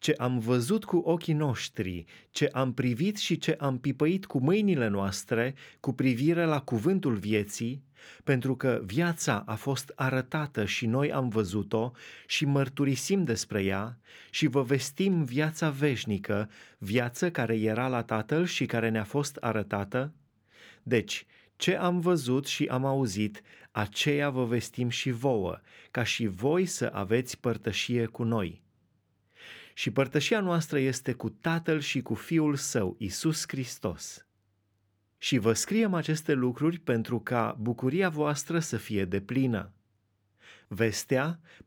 ce am văzut cu ochii noștri, ce am privit și ce am pipăit cu mâinile noastre cu privire la cuvântul vieții, pentru că viața a fost arătată și noi am văzut-o și mărturisim despre ea și vă vestim viața veșnică, viață care era la Tatăl și care ne-a fost arătată, deci, ce am văzut și am auzit, aceea vă vestim și vouă, ca și voi să aveți părtășie cu noi. Și părtășia noastră este cu Tatăl și cu Fiul Său, Isus Hristos. Și vă scriem aceste lucruri pentru ca bucuria voastră să fie deplină. Vestea